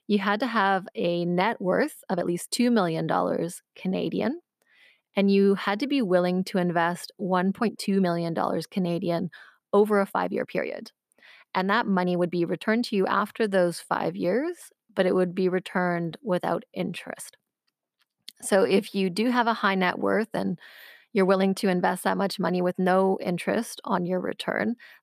you had to have a net worth of at least $2 million Canadian. And you had to be willing to invest $1.2 million Canadian over a five year period. And that money would be returned to you after those five years, but it would be returned without interest. So if you do have a high net worth and you're willing to invest that much money with no interest on your return,